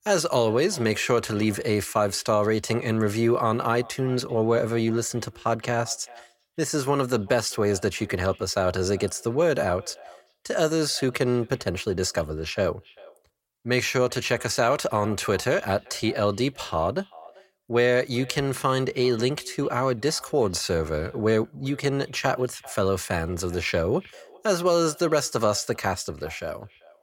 As always, make sure to leave a five star rating and review on iTunes or wherever you listen to podcasts. This is one of the best ways that you can help us out as it gets the word out to others who can potentially discover the show. Make sure to check us out on Twitter at tldpod. Where you can find a link to our Discord server, where you can chat with fellow fans of the show, as well as the rest of us, the cast of the show.